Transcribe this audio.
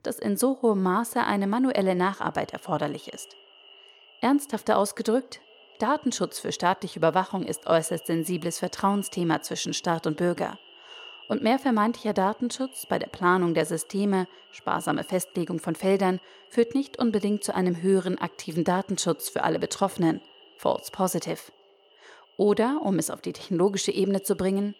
dass in so hohem Maße eine manuelle Nacharbeit erforderlich ist. Ernsthafter ausgedrückt, Datenschutz für staatliche Überwachung ist äußerst sensibles Vertrauensthema zwischen Staat und Bürger. Und mehr vermeintlicher Datenschutz bei der Planung der Systeme, sparsame Festlegung von Feldern, führt nicht unbedingt zu einem höheren aktiven Datenschutz für alle Betroffenen. False positive. Oder, um es auf die technologische Ebene zu bringen,